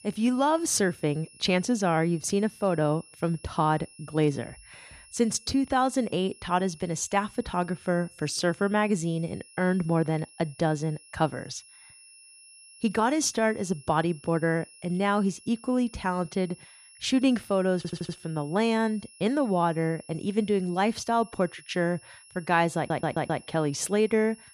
If you love surfing, chances are you've seen a photo from Todd Glazer. Since 2008, Todd has been a staff photographer for Surfer magazine and earned more than a dozen covers. He got his start as a bodyboarder and now he's equally talented shooting photos from the land, in the water, and even doing lifestyle portraiture for guys like Kelly Slater